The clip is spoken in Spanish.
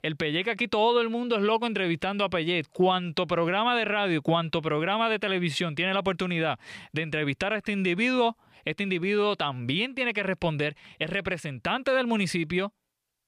El Pelle que aquí todo el mundo es loco entrevistando a Pelle. Cuanto programa de radio, cuanto programa de televisión tiene la oportunidad de entrevistar a este individuo, este individuo también tiene que responder. Es representante del municipio.